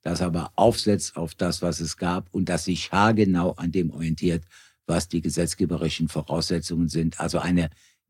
das aber aufsetzt auf das, was es gab und das sich haargenau an dem orientiert, was die gesetzgeberischen Voraussetzungen sind. Also eine